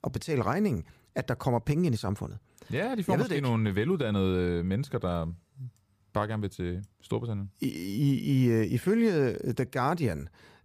at betale regningen, at der kommer penge ind i samfundet. Ja, de får jeg måske det nogle ikke. veluddannede mennesker, der, Bare gerne vil til Storbritannien. I, i, i, ifølge The Guardian,